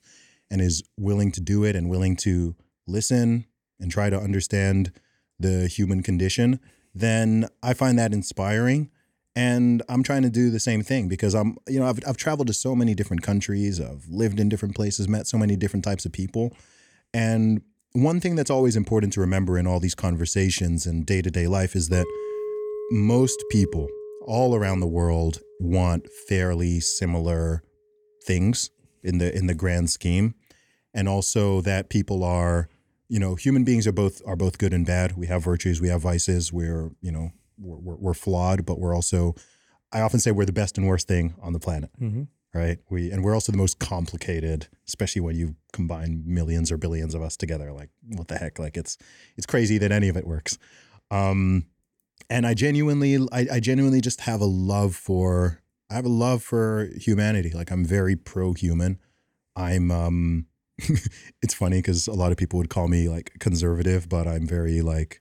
and is willing to do it and willing to listen and try to understand the human condition, then I find that inspiring. And I'm trying to do the same thing because I'm, you know, I've, I've traveled to so many different countries, I've lived in different places, met so many different types of people. And one thing that's always important to remember in all these conversations and day to day life is that. Most people all around the world want fairly similar things in the in the grand scheme, and also that people are, you know, human beings are both are both good and bad. We have virtues, we have vices. We're you know we're, we're flawed, but we're also. I often say we're the best and worst thing on the planet, mm-hmm. right? We and we're also the most complicated, especially when you combine millions or billions of us together. Like what the heck? Like it's it's crazy that any of it works. Um, and I genuinely I, I genuinely just have a love for I have a love for humanity. Like I'm very pro-human. I'm um it's funny because a lot of people would call me like conservative, but I'm very like